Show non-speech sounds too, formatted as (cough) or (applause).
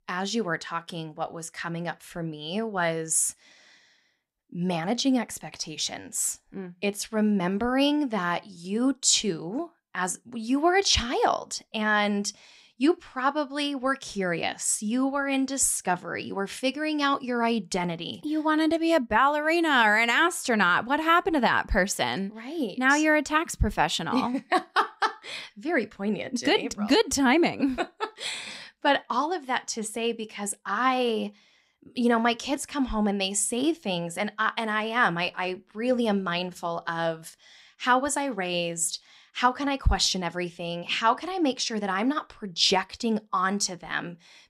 as you were talking, what was coming up for me was managing expectations. Mm. It's remembering that you too, as you were a child and you probably were curious you were in discovery you were figuring out your identity you wanted to be a ballerina or an astronaut what happened to that person right now you're a tax professional (laughs) very poignant good, April. good timing (laughs) but all of that to say because i you know my kids come home and they say things and i, and I am I, I really am mindful of how was i raised how can i question everything how can i make sure that i'm not projecting onto them